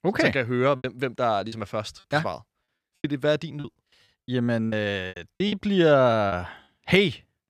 Okay. Så jeg kan høre, hvem, hvem der ligesom er først besvaret. Ja. Philip, hvad er din ud? Jamen, øh, det bliver... Hey!